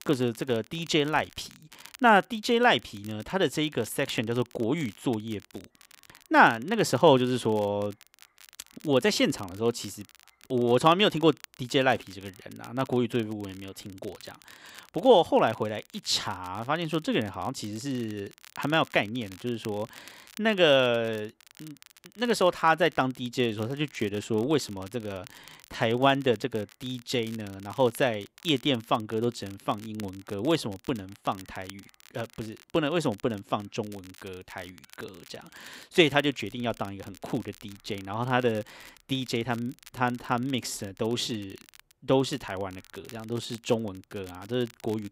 个、就是这个 DJ 赖皮。那 DJ 赖皮呢，他的这一个 section 叫做国语作业部。那那个时候就是说我在现场的时候，其实。我从来没有听过 DJ 赖皮这个人呐、啊，那国语最不我也没有听过这样。不过后来回来一查，发现说这个人好像其实是还蛮有概念的，就是说那个嗯那个时候他在当 DJ 的时候，他就觉得说为什么这个台湾的这个 DJ 呢，然后在夜店放歌都只能放英文歌，为什么不能放台语？呃，不是不能，为什么不能放中文歌、台语歌这样？所以他就决定要当一个很酷的 DJ。然后他的 DJ，他他他,他 mix 的都是都是台湾的歌，这样都是中文歌啊，都、就是国语